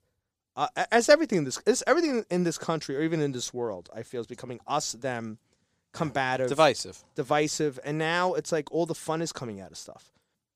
uh, as, everything in this, as everything in this country, or even in this world, I feel is becoming us, them, combative. Divisive. Divisive. And now it's like all the fun is coming out of stuff.